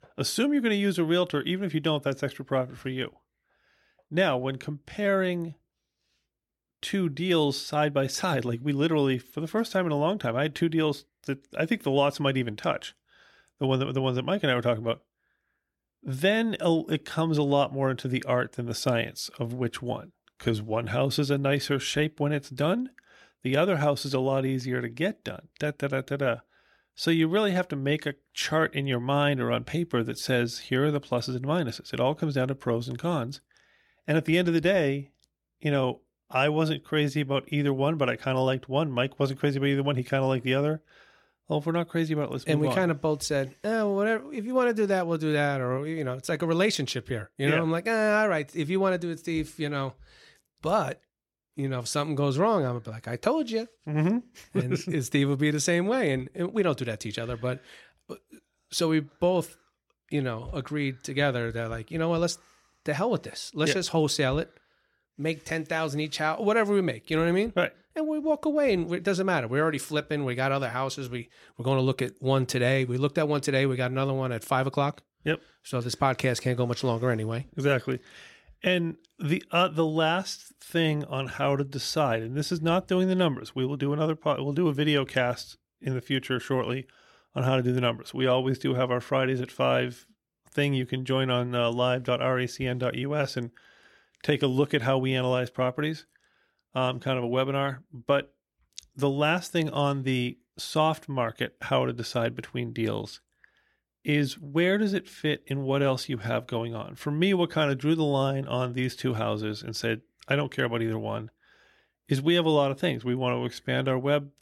Assume you're going to use a realtor, even if you don't. That's extra profit for you. Now, when comparing two deals side by side, like we literally for the first time in a long time, I had two deals that I think the lots might even touch. The one that, the ones that Mike and I were talking about. Then it comes a lot more into the art than the science of which one, because one house is a nicer shape when it's done the other house is a lot easier to get done da, da, da, da, da. so you really have to make a chart in your mind or on paper that says here are the pluses and minuses it all comes down to pros and cons and at the end of the day you know i wasn't crazy about either one but i kind of liked one mike wasn't crazy about either one he kind of liked the other oh well, if we're not crazy about it, let's this and move we kind of both said oh whatever if you want to do that we'll do that or you know it's like a relationship here you know yeah. i'm like ah, all right if you want to do it steve you know but you know, if something goes wrong, I'm gonna be like, "I told you," mm-hmm. and Steve would be the same way, and, and we don't do that to each other. But, but so we both, you know, agreed together that, like, you know what? Let's to hell with this. Let's yep. just wholesale it, make ten thousand each house, whatever we make. You know what I mean? Right. And we walk away, and we, it doesn't matter. We're already flipping. We got other houses. We we're going to look at one today. We looked at one today. We got another one at five o'clock. Yep. So this podcast can't go much longer anyway. Exactly. And the uh, the last thing on how to decide, and this is not doing the numbers. We will do another. Pod, we'll do a video cast in the future shortly on how to do the numbers. We always do have our Fridays at five thing. You can join on uh, live.racn.us and take a look at how we analyze properties, um, kind of a webinar. But the last thing on the soft market, how to decide between deals. Is where does it fit in what else you have going on? For me, what kind of drew the line on these two houses and said, I don't care about either one is we have a lot of things. We want to expand our web